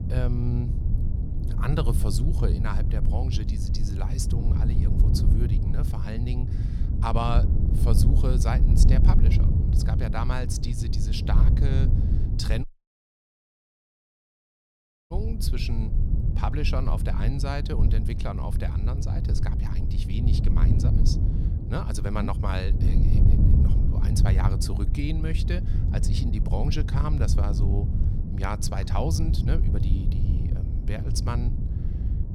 Ähm, andere Versuche innerhalb der Branche, diese, diese Leistungen alle irgendwo zu würdigen. Ne? Vor allen Dingen aber Versuche seitens der Publisher. Und es gab ja damals diese, diese starke Trennung zwischen Publishern auf der einen Seite und Entwicklern auf der anderen Seite. Es gab ja eigentlich wenig Gemeinsames. Ne? Also wenn man noch mal äh, noch ein, zwei Jahre zurückgehen möchte, als ich in die Branche kam, das war so im Jahr 2000 ne, über die, die ähm, Bertelsmann-